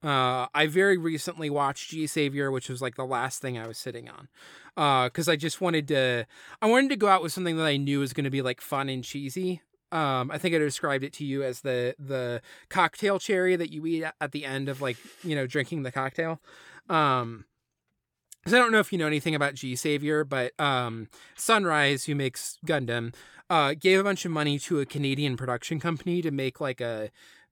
Uh, I very recently watched G-Savior, which was like the last thing I was sitting on, because uh, I just wanted to I wanted to go out with something that I knew was going to be like fun and cheesy. Um, I think I described it to you as the the cocktail cherry that you eat at the end of like you know drinking the cocktail. Because um, I don't know if you know anything about G-Savior, but um, Sunrise, who makes Gundam, uh, gave a bunch of money to a Canadian production company to make like a